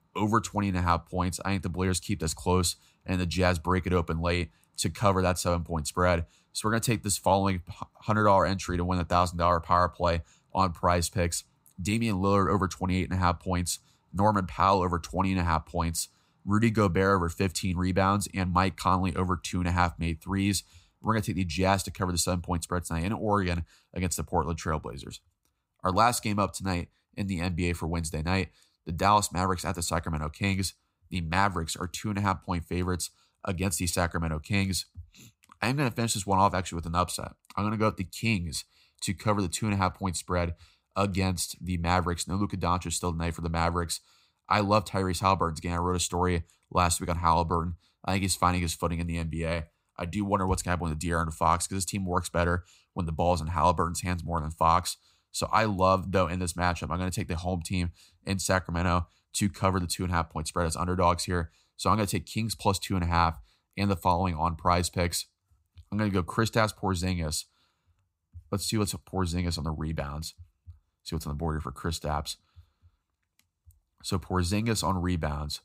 over 20 and a half points. I think the Blazers keep this close and the Jazz break it open late. To cover that seven-point spread. So we're going to take this following hundred dollar entry to win a thousand dollar power play on prize picks. Damian Lillard over 28.5 points. Norman Powell over 20.5 points. Rudy Gobert over 15 rebounds. And Mike Conley over two and a half made threes. We're going to take the Jazz to cover the seven-point spread tonight in Oregon against the Portland Trailblazers. Our last game up tonight in the NBA for Wednesday night, the Dallas Mavericks at the Sacramento Kings. The Mavericks are two and a half point favorites. Against the Sacramento Kings. I'm going to finish this one off actually with an upset. I'm going to go with the Kings to cover the two and a half point spread against the Mavericks. No, Luca Doncic is still the night for the Mavericks. I love Tyrese Halliburton's game. I wrote a story last week on Halliburton. I think he's finding his footing in the NBA. I do wonder what's going to happen with the De'Aaron Fox because this team works better when the ball is in Halliburton's hands more than Fox. So I love, though, in this matchup, I'm going to take the home team in Sacramento to cover the two and a half point spread as underdogs here. So I'm going to take Kings plus two and a half and the following on prize picks. I'm going to go Kristaps Porzingis. Let's see what's up Porzingis on the rebounds. Let's see what's on the board here for Chris Dapps. So Porzingis on rebounds,